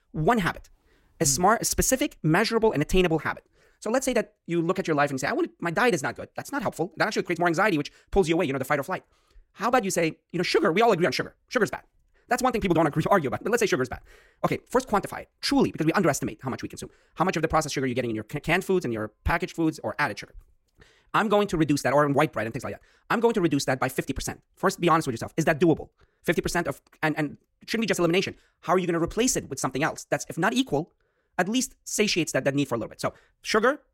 One habit, a smart, a specific, measurable, and attainable habit. So let's say that you look at your life and you say, I want to, my diet is not good. That's not helpful. That actually creates more anxiety, which pulls you away, you know, the fight or flight. How about you say, you know, sugar, we all agree on sugar. Sugar is bad. That's one thing people don't agree, argue about, but let's say sugar is bad. Okay, first quantify it truly because we underestimate how much we consume. How much of the processed sugar you're getting in your canned foods and your packaged foods or added sugar? I'm going to reduce that, or in white bread and things like that. I'm going to reduce that by fifty percent. First, be honest with yourself: is that doable? Fifty percent of and and it shouldn't be just elimination. How are you going to replace it with something else that's, if not equal, at least Satiates that that need for a little bit. So, sugar,